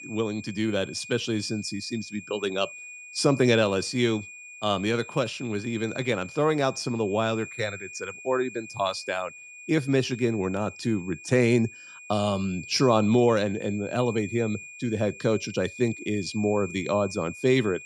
willing to do that, especially since he seems to be building up something at LSU. Um, the other question was even again. I'm throwing out some of the wilder candidates that have already been tossed out. If Michigan were not to retain Sharon um, Moore and and elevate him to the head coach, which I think is more of the odds on favorite